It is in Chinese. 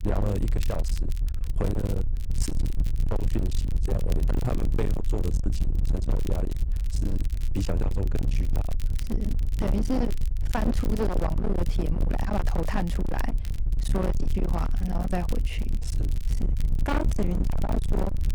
聊了一个小时，回了十几封讯息这样而已。但是他们背后做的事情，承受的压力是。比想象中更巨大的是，等于是翻出这个网路的铁幕来，他把头探出来，说了几句话，然后再回去。是是，刚刚子云讲到说